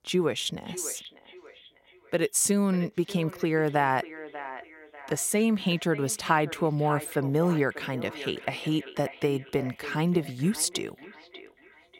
Jewishness. But it soon became clear that the same hatred was tied to a more familiar kind of hate, a hate that they'd been kind of used to.